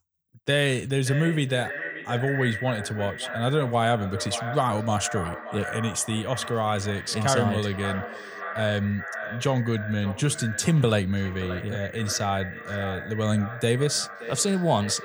there, there's a movie that I've always wanted to watch and I don't know why I haven't because it's right on my street yep. and it's the Oscar Isaacs inside. Karen Mulligan um, John Goodman Justin Timberlake movie yep. uh, inside uh, Llewellyn Davis I've seen it once